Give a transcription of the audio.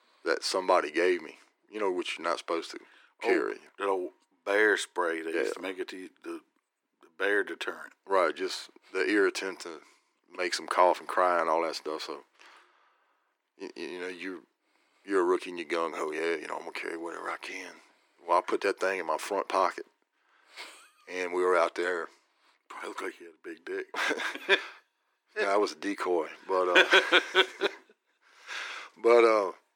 That somebody gave me, you know, which you're not supposed to carry. Oh, that old bear spray that yeah. used to make it to the, the bear deterrent. Right, just the irritant to make some cough and cry and all that stuff. So, you, you know, you, you're a rookie and you're going, oh Yeah, you know, I'm going to carry whatever I can. Well, I put that thing in my front pocket and we were out there. Probably look like you had a big dick. Yeah, no, I was a decoy. But, uh, but, uh,